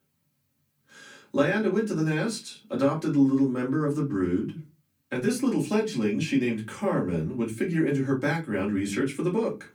Lyanda went to the nest, adopted a little member of the brood, and this little fledgling, she named Carmen, would figure into her background research for the book.